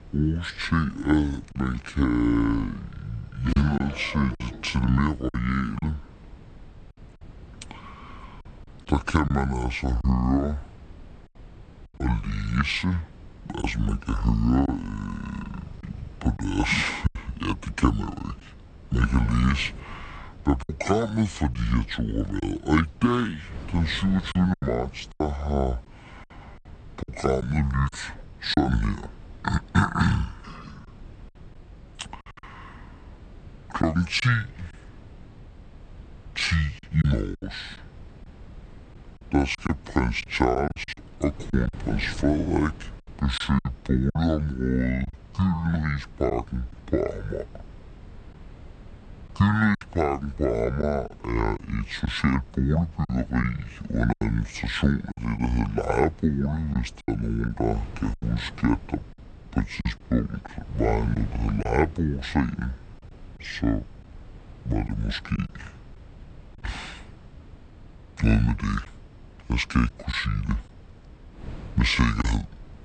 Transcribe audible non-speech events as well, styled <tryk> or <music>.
bruges til, at man kan, i henhold til det mere royale, der kan man altså høre og læse, altså man kan høre øh, på deres... Ja, det kan man jo ikke. Man kan læse, hvad programmet for de her to har været. Og i dag, den 27. marts, der har programmet lyttet sådan her. <tryk> Klokken 10, 10 i morges, der skal prins Charles og kronprins Frederik besøge boligområdet Gyldenrigsparken på Amager. Gyldenrigsparken på Amager er et socialt boligbyggeri under administration af det, der hedder Lejerbolig, hvis der er nogen, der kan huske, at der på et tidspunkt var noget, der hedder Lejerboligscenen så var det måske noget med det. Jeg skal ikke kunne sige det med sikkerhed.